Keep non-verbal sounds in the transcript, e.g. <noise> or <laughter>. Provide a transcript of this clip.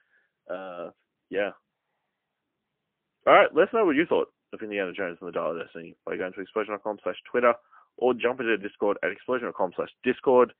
<laughs> uh, yeah. All right, let us know what you thought of Indiana Jones and the Dollar Destiny by going to explosion.com/slash Twitter or jump into the Discord at explosion.com/slash Discord.